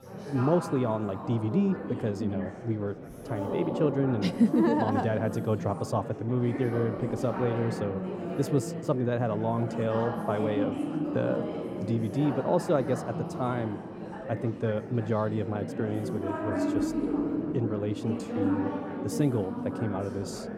mostly on like dvd because you mm-hmm. know we were tiny baby children and mom and dad had to go drop us off at the movie theater and pick us up later so this was something that had a long tail by way of the, the dvd but also i guess at the time i think the majority of my experience with it was just in relation to the single that came out of this,